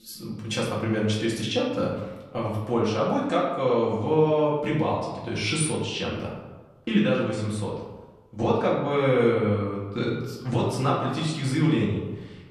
сейчас, например, 400 с чем-то в Польше, а будет как в Прибалтике, то есть 600 с чем-то. Или даже 800. Вот как бы вот цена политических заявлений.